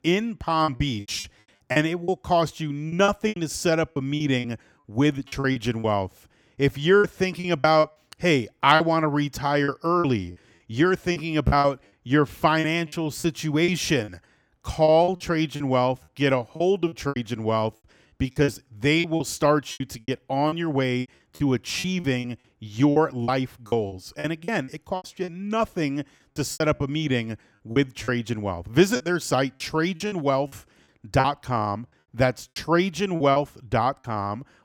in palm beach and it will cost you nothing to set up a meeting with trajan wealth if you're thinking about, hey, I want to retire early, you're thinking about your financial situation, call Trajan Wealth, get a hold of Trajan Wealth because they will start you to get on your way to achieving your life goals. And again, it costs you nothing to set up a meeting with Trajan Wealth. Visit their site, trajanwealth.com. That's trajanwealth.com.